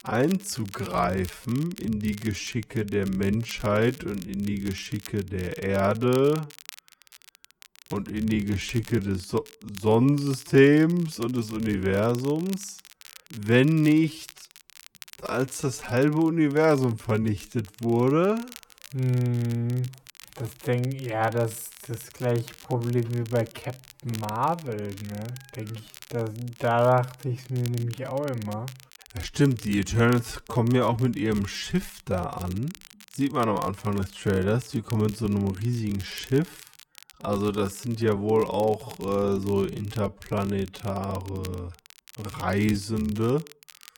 einzugreifen in die Geschicke der Menschheit und in die Geschicke der Erde und in die Geschicke des Son- Sonnensystems und des Universums, wenn nicht als das halbe Universum vernichtet wurde? Das denk, ja, das ist das gleiche Problem wie bei Captain Marvel. Ne? denke Da dachte ich es mir nämlich auch immer. Ja stimmt, die Eternals kommen ja auch mit ihrem Schiff da an. Sieht man am Anfang des Trailers, die kommen mit so einem riesigen Schiff. Also das sind ja wohl auch äh, so interplanetare Reisende.